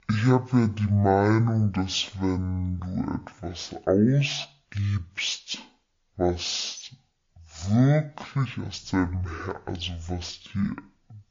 Ich habe ja die Meinung, dass wenn du etwas ausgibst, was wirklich aus deinem, Her- also was dir